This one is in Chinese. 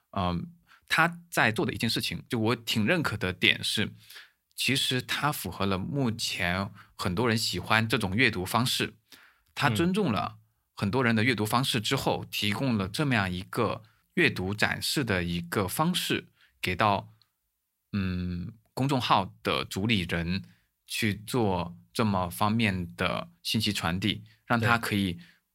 嗯嗯，他在做的一件事情，就我挺认可的点是，其实他符合了目前很多人喜欢这种阅读方式，他尊重了很多人的阅读方式之后，提供了这么样一个阅读展示的一个方式。给到嗯公众号的主理人去做这么方面的信息传递，让他可以